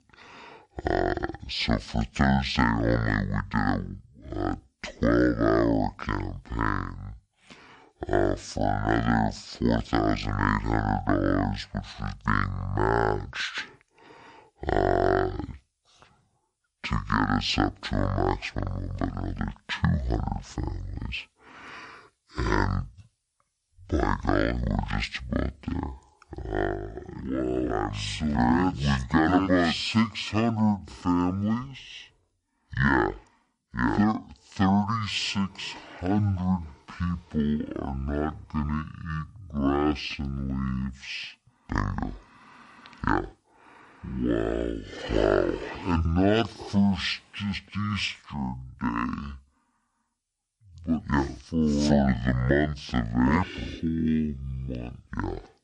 Uh, so, for Thursday only, we did a 12 hour campaign uh, for another $4,800, which was being matched uh, to get us up to a maximum of another 200 families. And by golly, we're just about there! Uh, wow, I'm so very, that's, we've got that's about six hundred families. Yeah, yeah, thirty-six hundred people are not going to eat grass and leaves. Bingo! Yeah. Wow! Wow! And not for just Easter Day, but yeah, for for the month of April, a whole month. Yeah.